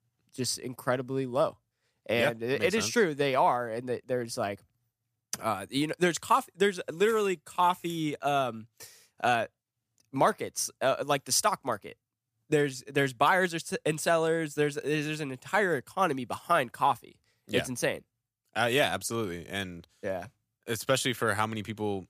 just incredibly low, and yeah, it, it is true they are, and there's like uh you know there's coffee there's literally coffee um uh markets uh, like the stock market there's there's buyers and sellers there's there's an entire economy behind coffee it's yeah. insane uh, yeah absolutely and yeah especially for how many people